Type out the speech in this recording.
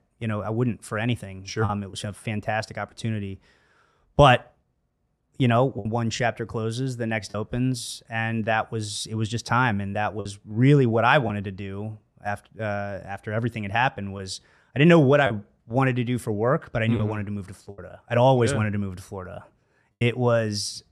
you know, I wouldn't for anything. Sure. Um, it was a fantastic opportunity but you know when one chapter closes the next opens and that was it was just time and that was really what i wanted to do after uh, after everything had happened was i didn't know what i wanted to do for work but i knew mm-hmm. i wanted to move to florida i'd always yeah. wanted to move to florida it was